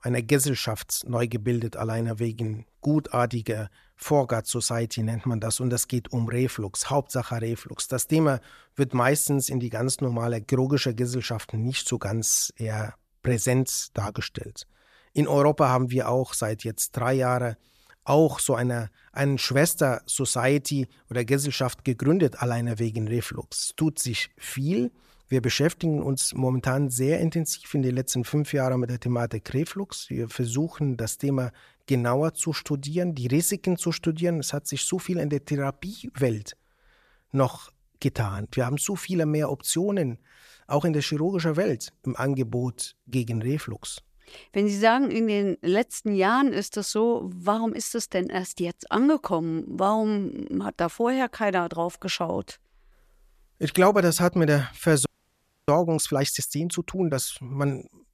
eine Gesellschaft neu gebildet, alleine wegen gutartiger Vorgard Society nennt man das. Und das geht um Reflux, Hauptsache Reflux. Das Thema wird meistens in die ganz normale chirurgische Gesellschaft nicht so ganz eher. Präsenz dargestellt. In Europa haben wir auch seit jetzt drei Jahren auch so eine, eine Schwester-Society oder Gesellschaft gegründet, alleine wegen Reflux. Es tut sich viel. Wir beschäftigen uns momentan sehr intensiv in den letzten fünf Jahren mit der Thematik Reflux. Wir versuchen, das Thema genauer zu studieren, die Risiken zu studieren. Es hat sich so viel in der Therapiewelt noch getan. Wir haben so viele mehr Optionen auch in der chirurgischen Welt im Angebot gegen Reflux. Wenn Sie sagen, in den letzten Jahren ist das so, warum ist es denn erst jetzt angekommen? Warum hat da vorher keiner drauf geschaut? Ich glaube, das hat mit der Versorgungsfleischsystem zu tun, dass man